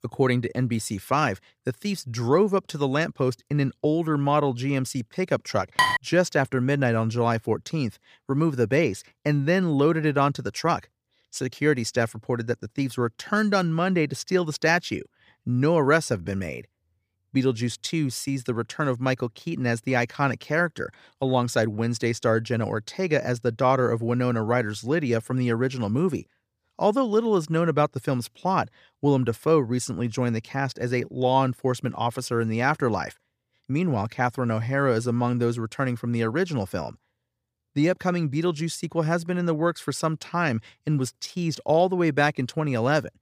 according to nbc 5 the thieves drove up to the lamppost in an older model gmc pickup truck just after midnight on july 14th removed the base and then loaded it onto the truck security staff reported that the thieves returned on monday to steal the statue no arrests have been made beetlejuice 2 sees the return of michael keaton as the iconic character alongside wednesday star jenna ortega as the daughter of winona ryder's lydia from the original movie Although little is known about the film's plot, Willem Dafoe recently joined the cast as a law enforcement officer in the afterlife. Meanwhile, Katherine O'Hara is among those returning from the original film. The upcoming Beetlejuice sequel has been in the works for some time and was teased all the way back in 2011.